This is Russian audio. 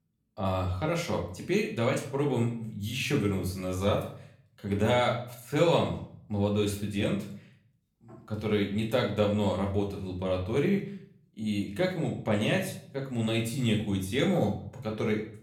Хорошо, теперь давайте попробуем еще вернуться назад, когда в целом молодой студент, который не так давно работает в лаборатории... И как ему понять, как ему найти некую тему, по которой, в